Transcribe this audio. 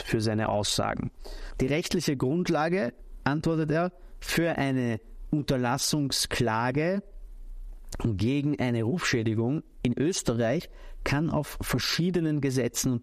für seine Aussagen. Die rechtliche Grundlage, antwortet er, für eine Unterlassungsklage gegen eine Rufschädigung in Österreich kann auf verschiedenen Gesetzen und